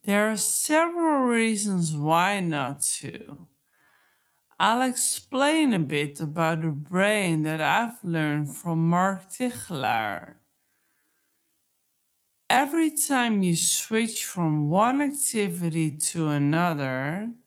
There are several reasons why not to. I'll explain a bit about the brain that I've learned from Mark Ticheler. Every time you switch from one activity to another,